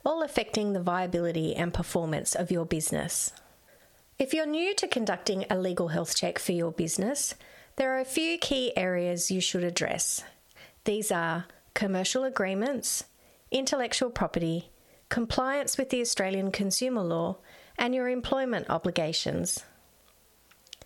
all affecting the viability and performance of your business. If you're new to conducting a legal health check for your business, there are a few key areas you should address. These are commercial agreements, intellectual property, Compliance with the Australian Consumer Law and your employment obligations.